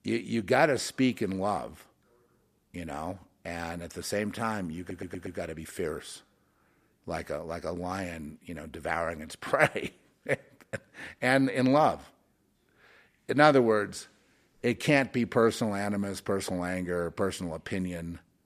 you you got to speak in love, you know, and at the same time you got to be fierce, like a like a lion, you know, devouring its prey, and in love. In other words it can't be personal animus personal anger personal opinion